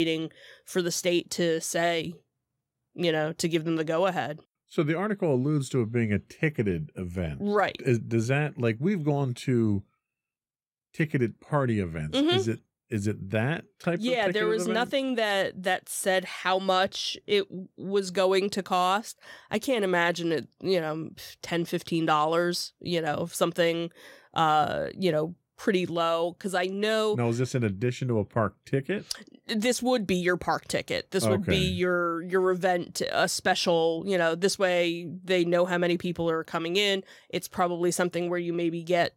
for the state to say you know to give them the go ahead so the article alludes to it being a ticketed event right is, does that like we've gone to ticketed party events mm-hmm. is it is it that type yeah, of yeah there was event? nothing that that said how much it w- was going to cost i can't imagine it you know $10 $15 you know something uh you know pretty low because i know No, is this in addition to a park ticket this would be your park ticket this okay. would be your your event a special you know this way they know how many people are coming in it's probably something where you maybe get